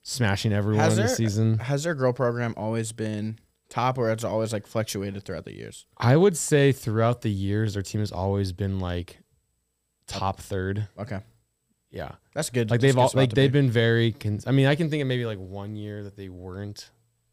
smashing everyone this season. Has their girl program always been? Top or it's always like fluctuated throughout the years? I would say throughout the years, their team has always been like top third. Okay. Yeah. That's good. Like this they've all, like to be. they've been very, con- I mean, I can think of maybe like one year that they weren't